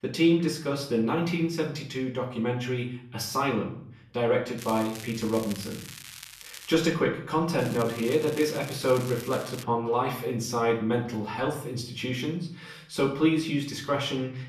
the team discussed the 1972 documentary Asylum, directed by Peter Robinson. Just a quick content note here that this episode reflects upon life inside mental health institutions, so please use discretion